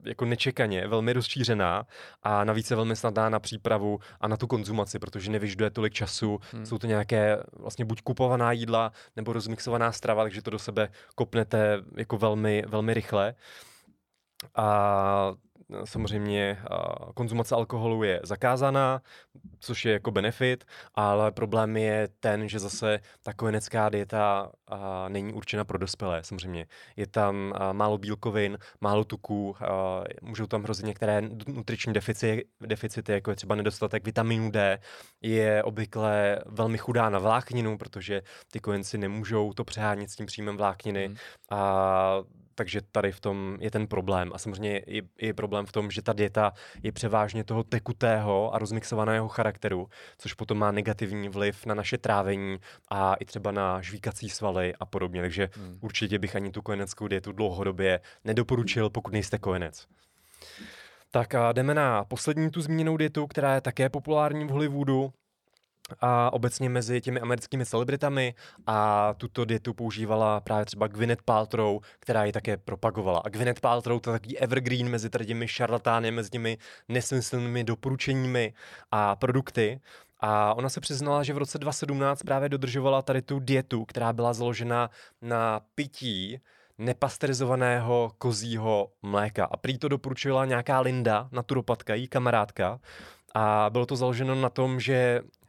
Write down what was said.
jako nečekaně velmi rozšířená a navíc je velmi snadná na přípravu a na tu konzumaci, protože nevyžduje tolik času. Hmm. Jsou to nějaké vlastně buď kupovaná jídla nebo rozmixovaná strava, takže to do sebe kopnete jako velmi, velmi rychle. A samozřejmě a konzumace alkoholu je zakázaná, což je jako benefit, ale problém je ten, že zase ta kojenecká dieta není určena pro dospělé. Samozřejmě je tam málo bílkovin, málo tuků, můžou tam hrozit některé nutriční deficity, jako je třeba nedostatek vitamínu D. Je obvykle velmi chudá na vlákninu, protože ty kojenci nemůžou to přehánit s tím příjmem vlákniny. A takže tady v tom je ten problém. A samozřejmě je problém v tom, že ta dieta je převážně toho tekutého a rozmixovaného charakteru, což potom má negativní vliv na naše trávení a i třeba na žvíkací svaly a podobně. Takže hmm. určitě bych ani tu kojeneckou dietu dlouhodobě nedoporučil, pokud nejste kojenec. Tak a jdeme na poslední tu zmíněnou dietu, která je také populární v Hollywoodu a obecně mezi těmi americkými celebritami a tuto dietu používala právě třeba Gwyneth Paltrow, která ji také propagovala. A Gwyneth Paltrow to je taký evergreen mezi tady těmi šarlatány, mezi těmi nesmyslnými doporučeními a produkty. A ona se přiznala, že v roce 2017 právě dodržovala tady tu dietu, která byla založena na pití nepasterizovaného kozího mléka. A prý to doporučila nějaká Linda, naturopatka, její kamarádka, a bylo to založeno na tom, že